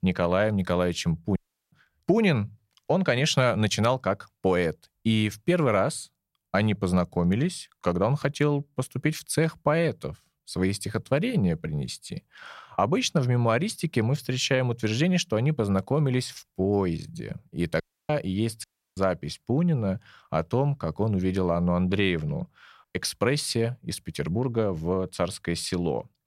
Николаем Николаевичем Пуниным. Пунин, он, конечно, начинал как поэт. И в первый раз они познакомились, когда он хотел поступить в цех поэтов свои стихотворения принести. Обычно в мемуаристике мы встречаем утверждение, что они познакомились в поезде. И тогда есть целая запись Пунина о том, как он увидел Анну Андреевну. Экспрессия из Петербурга в Царское село.